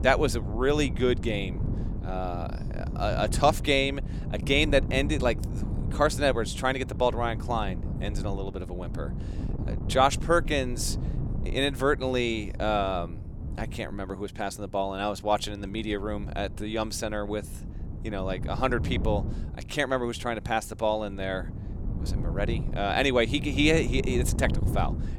that was a really good game uh, a, a tough game a game that ended like carson edwards trying to get the ball to ryan klein ends in a little bit of a whimper uh, josh perkins inadvertently um, i can't remember who was passing the ball and i was watching in the media room at the yum center with you know like 100 people i can't remember who was trying to pass the ball in there was it Moretti? Uh, anyway, he, he he It's a technical foul,